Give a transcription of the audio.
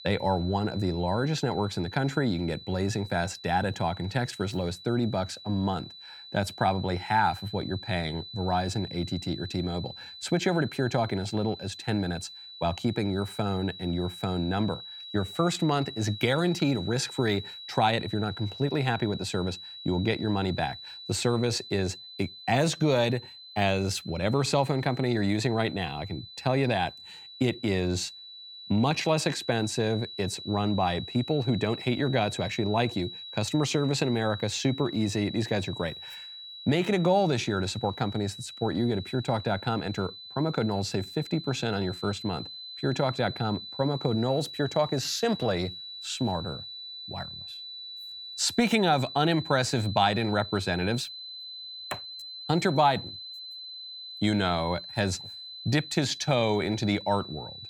They are one of the largest networks in the country. You can get blazing fast data talk and text for as low as 30 bucks a month. That's probably half of what you're paying Verizon, ATT, or T Mobile. Switch over to Pure Talk in as little as 10 minutes while keeping your phone and your phone number. Your first month is guaranteed risk free. Try it. If you're not completely happy with the service, you will get your money back. The service is as good as whatever cell phone company you're using right now. I can tell you that. It is much less expensive. It's run by people who don't hate your guts, who actually like you. Customer service in America, super easy. These guys are great. Make it a goal this year to support companies that support you. Go to puretalk.com, enter promo code Knowles, save 50% on your first month. puretalk.com, promo code Knowles. Puretalk is simply smarter wireless. Speaking of unimpressive Biden representatives, Hunter Biden, you know, has dipped his toe into the art world.